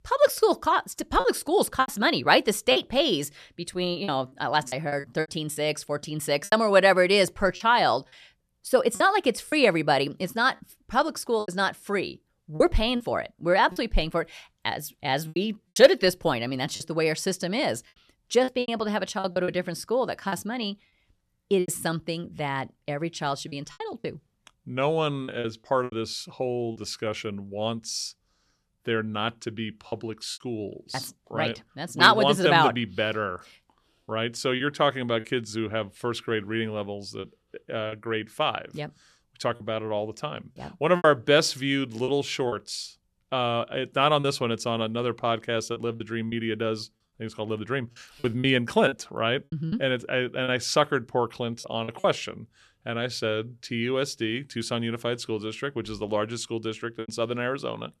public school costs public schools cost money right the state pays between you know last i heard 13 6 14 6 somewhere whatever it is per child so it's not like it's free everybody it's not public school is not free we're paying for it we're absolutely paying for it as as we should at this point i mean that's just the way our system is just being able to have a child go to a different school that costs money it is something that every child should be entitled to no one as part of this whole discussion wants there not to be public schools that's right, right. that's we not want what this is them about to be better right so you're talking about kids who have first grade reading levels that uh, grade five. Yep. We talk about it all the time. Yep. One of our best viewed little shorts, uh, it, not on this one, it's on another podcast that Live the Dream Media does. I think it's called Live the Dream with me and Clint, right? Mm-hmm. And it's I, and I suckered poor Clint on a question. And I said, TUSD, Tucson Unified School District, which is the largest school district in Southern Arizona.